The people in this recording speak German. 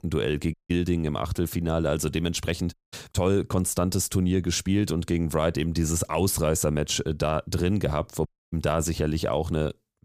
Duell gegen Gilding im Achtelfinale. Also dementsprechend toll, konstantes Turnier gespielt und gegen Wright eben dieses Ausreißer-Match da drin gehabt, wobei ihm da sicherlich auch eine.